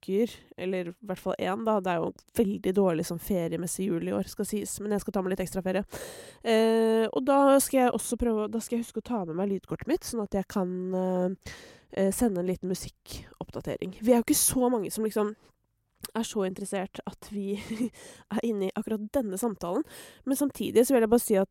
Eller i hvert fall én, da. Det er jo veldig dårlig sånn feriemessig jul i år, skal sies, men jeg skal ta med litt ekstra ferie. Eh, og da skal jeg også prøve å Da skal jeg huske å ta med meg lydkortet mitt, sånn at jeg kan eh, sende en liten musikkoppdatering. Vi er jo ikke så mange som liksom er så interessert at vi er inni akkurat denne samtalen. Men samtidig så vil jeg bare si